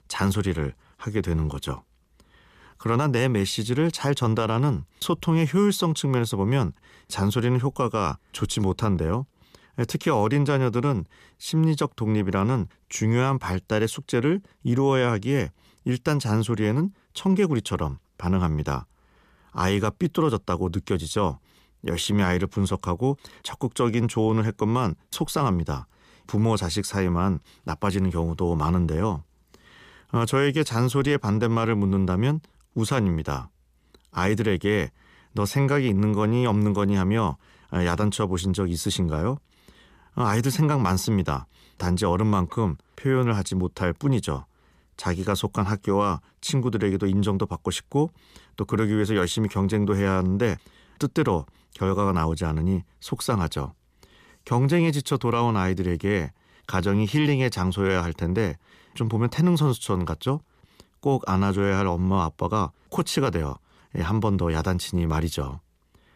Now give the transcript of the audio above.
잔소리를 하게 되는 거죠. 그러나 내 메시지를 잘 전달하는 소통의 효율성 측면에서 보면 잔소리는 효과가 좋지 못한데요. 특히 어린 자녀들은 심리적 독립이라는 중요한 발달의 숙제를 이루어야 하기에 일단 잔소리에는 청개구리처럼 반응합니다. 아이가 삐뚤어졌다고 느껴지죠. 열심히 아이를 분석하고 적극적인 조언을 했건만 속상합니다. 부모 자식 사이만 나빠지는 경우도 많은데요. 저에게 잔소리의 반대말을 묻는다면 우산입니다. 아이들에게 너 생각이 있는 거니 없는 거니 하며 야단쳐 보신 적 있으신가요? 아이들 생각 많습니다. 단지 어른만큼 표현을 하지 못할 뿐이죠. 자기가 속한 학교와 친구들에게도 인정도 받고 싶고 또 그러기 위해서 열심히 경쟁도 해야 하는데 뜻대로 결과가 나오지 않으니 속상하죠. 경쟁에 지쳐 돌아온 아이들에게 가정이 힐링의 장소여야 할 텐데, 좀 보면 태능선수촌 같죠? 꼭 안아줘야 할 엄마, 아빠가 코치가 되어 한번더 야단치니 말이죠.